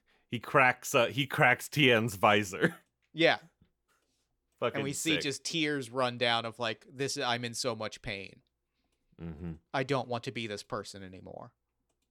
he cracks uh he cracks Tien's visor. Yeah. Fucking and we see sick. just tears run down of like this i'm in so much pain mm-hmm. i don't want to be this person anymore